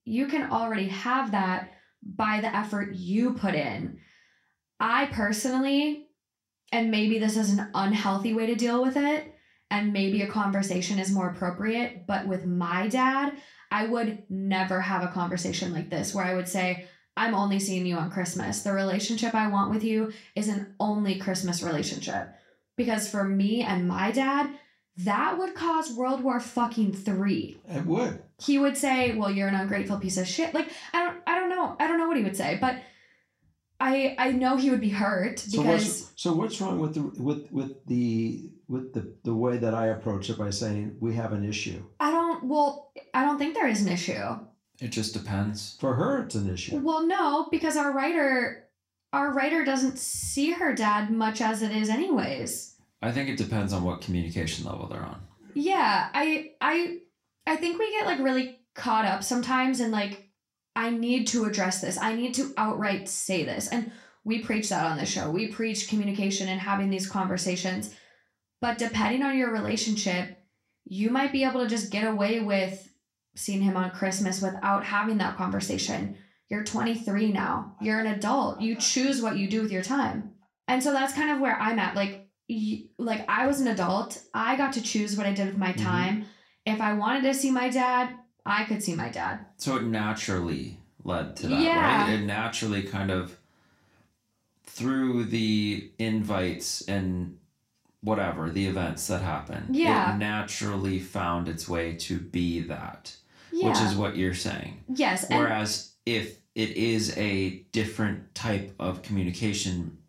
you can already have that by the effort you put in. I personally and maybe this is an unhealthy way to deal with it and maybe a conversation is more appropriate but with my dad I would never have a conversation like this where I would say I'm only seeing you on Christmas. The relationship I want with you is an only Christmas relationship because for me and my dad that would cause world war fucking 3. It would. He would say, "Well, you're an ungrateful piece of shit." Like I don't I don't know. I don't know what he would say, but I, I know he would be hurt because so what's, so what's wrong with the with with the with the the way that i approach it by saying we have an issue i don't well i don't think there is an issue it just depends for her it's an issue well no because our writer our writer doesn't see her dad much as it is anyways i think it depends on what communication level they're on yeah i i i think we get like really caught up sometimes in like I need to address this. I need to outright say this. And we preach that on the show. We preach communication and having these conversations. But depending on your relationship, you might be able to just get away with seeing him on Christmas without having that conversation. You're 23 now. You're an adult. You choose what you do with your time. And so that's kind of where I'm at. Like you, like I was an adult. I got to choose what I did with my mm-hmm. time. If I wanted to see my dad, I could see my dad. So it naturally led to that, yeah. right? It naturally kind of through the invites and whatever, the events that happened, yeah. it naturally found its way to be that. Yeah. Which is what you're saying. Yes. Whereas and- if it is a different type of communication